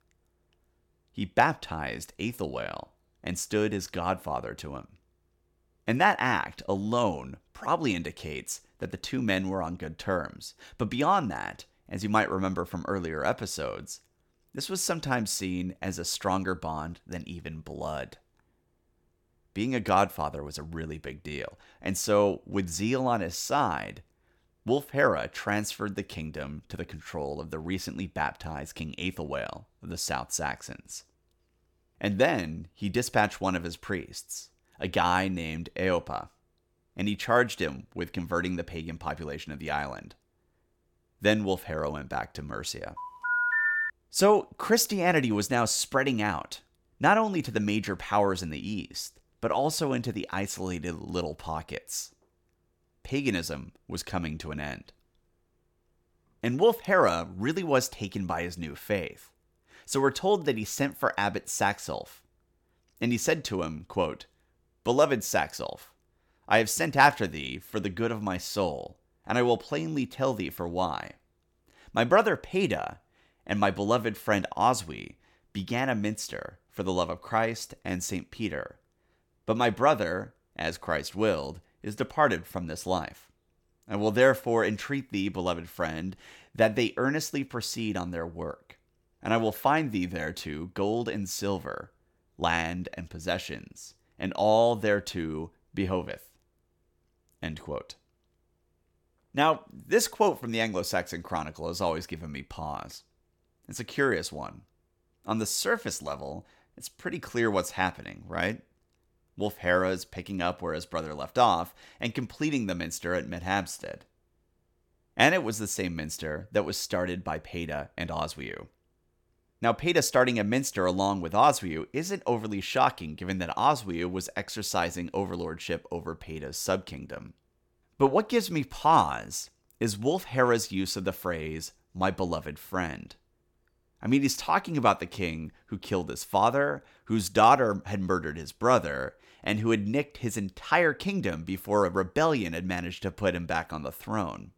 He baptized Aethelwale and stood as godfather to him. And that act alone probably indicates that the two men were on good terms, but beyond that, as you might remember from earlier episodes, this was sometimes seen as a stronger bond than even blood. Being a godfather was a really big deal, and so with zeal on his side, Wolf Hera transferred the kingdom to the control of the recently baptized King Aethelwale of the South Saxons. And then he dispatched one of his priests, a guy named Eopa, and he charged him with converting the pagan population of the island. Then Wolf Hera went back to Mercia. So Christianity was now spreading out, not only to the major powers in the East, but also into the isolated little pockets. Paganism was coming to an end. And Wolf Hera really was taken by his new faith. So we're told that he sent for Abbot Saxulf. And he said to him, quote, Beloved Saxulf, I have sent after thee for the good of my soul. And I will plainly tell thee for why: My brother Peda and my beloved friend Oswy began a minster for the love of Christ and Saint. Peter. But my brother, as Christ willed, is departed from this life. I will therefore entreat thee, beloved friend, that they earnestly proceed on their work, and I will find thee thereto gold and silver, land and possessions, and all thereto behoveth. End quote. Now, this quote from the Anglo Saxon Chronicle has always given me pause. It's a curious one. On the surface level, it's pretty clear what's happening, right? Wolf Hera is picking up where his brother left off and completing the minster at Mithabsted. And it was the same minster that was started by Peda and Oswiu. Now, Peda starting a minster along with Oswiu isn't overly shocking given that Oswiu was exercising overlordship over Peda's sub kingdom. But what gives me pause is Wolf Hera's use of the phrase, my beloved friend. I mean, he's talking about the king who killed his father, whose daughter had murdered his brother, and who had nicked his entire kingdom before a rebellion had managed to put him back on the throne.